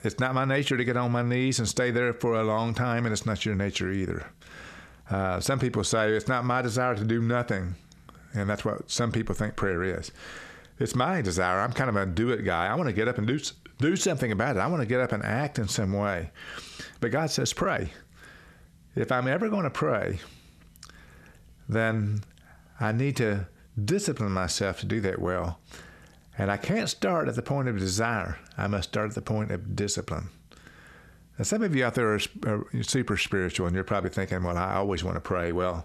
it's not my nature to get on my knees and stay there for a long time, and it's not your nature either. Uh, some people say it's not my desire to do nothing, and that's what some people think prayer is. It's my desire. I'm kind of a do it guy. I want to get up and do something. Do something about it. I want to get up and act in some way. But God says, pray. If I'm ever going to pray, then I need to discipline myself to do that well. And I can't start at the point of desire. I must start at the point of discipline. Now, some of you out there are super spiritual and you're probably thinking, well, I always want to pray. Well,